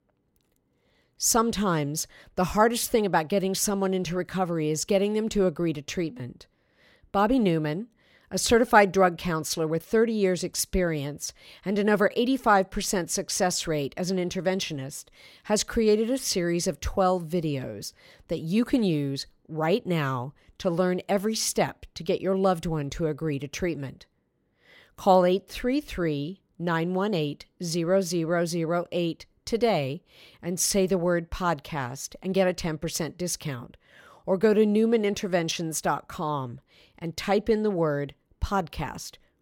sometimes the hardest thing about getting someone into recovery is getting them to agree to treatment. bobby newman a certified drug counselor with 30 years experience and an over eighty five percent success rate as an interventionist has created a series of twelve videos that you can use right now to learn every step to get your loved one to agree to treatment call 833-918-0008 today and say the word podcast and get a 10% discount or go to newmaninterventions.com and type in the word podcast